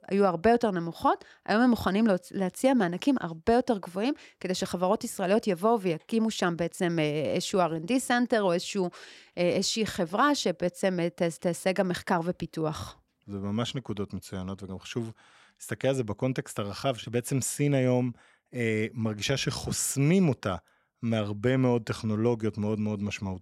היו הרבה יותר נמוכות, היום הם מוכנים להציע מענקים הרבה יותר גבוהים, כדי שחברות ישראליות יבואו ויקימו שם בעצם איזשהו R&D סנטר, או איזושהי חברה שבעצם תעשה גם מחקר ופיתוח. זה ממש נקודות מצוינות, וגם חשוב. תסתכל על זה בקונטקסט הרחב שבעצם סין היום אה, מרגישה שחוסמים אותה מהרבה מאוד טכנולוגיות מאוד מאוד